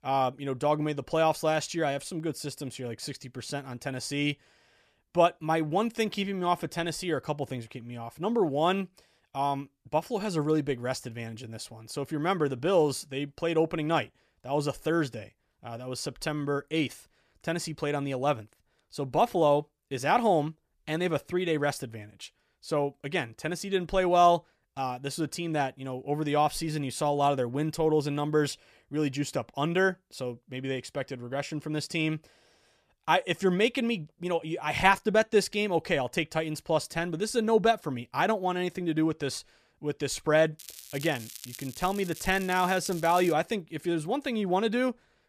uh, you know, dog made the playoffs last year. I have some good systems here, like sixty percent on Tennessee. But my one thing keeping me off of Tennessee, or a couple things are keeping me off. Number one, um, Buffalo has a really big rest advantage in this one. So if you remember, the Bills they played opening night. That was a Thursday. Uh, that was September eighth. Tennessee played on the eleventh. So Buffalo is at home, and they have a three day rest advantage. So again, Tennessee didn't play well. Uh, this is a team that you know over the off season you saw a lot of their win totals and numbers. Really juiced up under, so maybe they expected regression from this team. I, if you're making me, you know, I have to bet this game. Okay, I'll take Titans plus ten, but this is a no bet for me. I don't want anything to do with this, with this spread. Again, you can tell me the ten now has some value. I think if there's one thing you want to do,